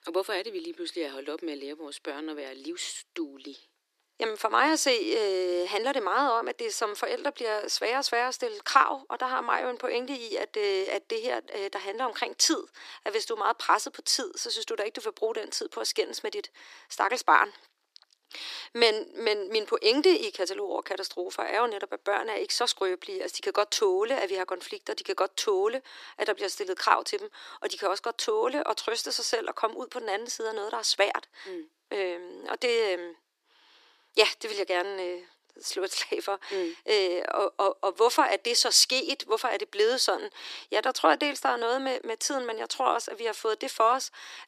Og hvorfor er det, vi lige pludselig er holdt op med at lære vores børn at være livsduelige? Jamen for mig at se, øh, handler det meget om, at det som forældre bliver sværere og sværere at stille krav. Og der har mig jo en pointe i, at, øh, at det her, øh, der handler omkring tid, at hvis du er meget presset på tid, så synes du da ikke, du får bruge den tid på at skændes med dit stakkels barn. Men, men min pointe i kataloger og katastrofer er jo netop, at børn er ikke så skrøbelige. Altså de kan godt tåle, at vi har konflikter. De kan godt tåle, at der bliver stillet krav til dem. Og de kan også godt tåle at trøste sig selv og komme ud på den anden side af noget, der er svært. Mm. Øh, og det, øh, Ja, det vil jeg gerne øh, slå et slag for. Mm. Æ, og, og, og hvorfor er det så sket? Hvorfor er det blevet sådan? Ja, der tror jeg dels, der er noget med, med tiden, men jeg tror også, at vi har fået det for os,